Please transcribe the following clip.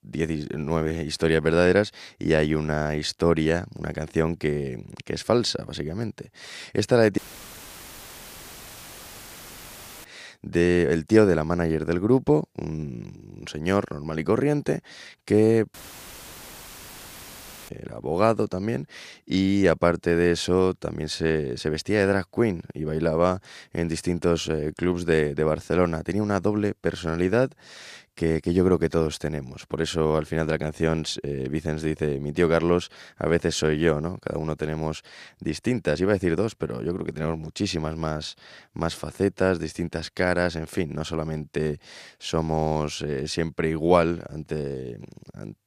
19 historias verdaderas y hay una historia, una canción que, que es falsa, básicamente esta la de Tío de, el tío de la manager del grupo un, un señor normal y corriente que era abogado también y aparte de eso también se, se vestía de drag queen y bailaba en distintos eh, clubs de, de Barcelona tenía una doble personalidad que, que yo creo que todos tenemos. Por eso, al final de la canción, eh, Vicens dice, mi tío Carlos, a veces soy yo, ¿no? Cada uno tenemos distintas, iba a decir dos, pero yo creo que tenemos muchísimas más, más facetas, distintas caras, en fin, no solamente somos eh, siempre igual ante.